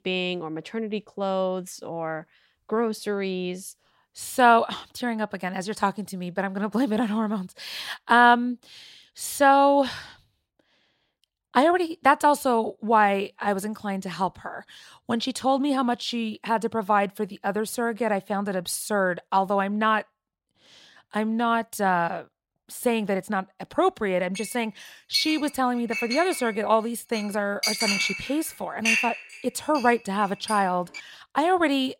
or maternity clothes or groceries? So, I'm tearing up again as you're talking to me, but I'm gonna blame it on hormones. Um, so, I already—that's also why I was inclined to help her when she told me how much she had to provide for the other surrogate. I found it absurd, although I'm not i'm not uh, saying that it's not appropriate i'm just saying she was telling me that for the other surrogate all these things are, are something she pays for and i thought it's her right to have a child i already